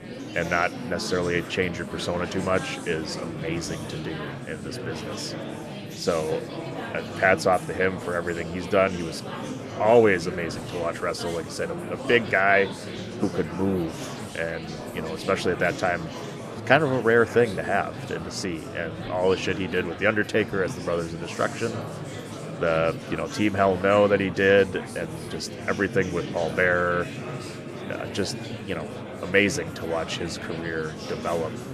And not necessarily change your persona too much is amazing to do in this business. So, pats off to him for everything he's done. He was always amazing to watch wrestle. Like you said, a, a big guy who could move. And, you know, especially at that time, it was kind of a rare thing to have and to see. And all the shit he did with The Undertaker as the Brothers of Destruction, the, you know, Team Hell no that he did, and just everything with Paul Bear, uh, just, you know, Amazing to watch his career develop,